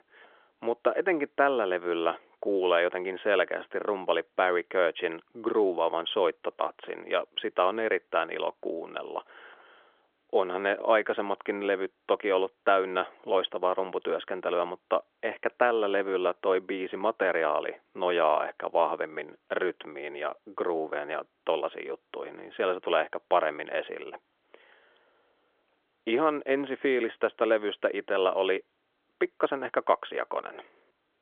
mutta etenkin tällä levyllä kuulee jotenkin selkeästi rumpali Barry Kirchin gruuvaavan soittotatsin ja sitä on erittäin ilo kuunnella onhan ne aikaisemmatkin levyt toki ollut täynnä loistavaa rumputyöskentelyä, mutta ehkä tällä levyllä toi biisimateriaali nojaa ehkä vahvemmin rytmiin ja grooveen ja tollaisiin juttuihin, niin siellä se tulee ehkä paremmin esille. Ihan ensi fiilis tästä levystä itellä oli pikkasen ehkä kaksijakoinen.